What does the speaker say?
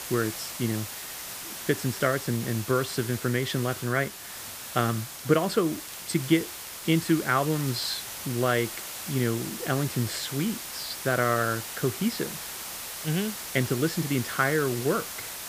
where it's you know fits and starts and, and bursts of information left and right um, but also to get into albums like you know ellington suites that are cohesive mm-hmm. and to listen to the entire work